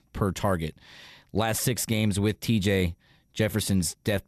per target. Last six games with T.J. Jefferson's depth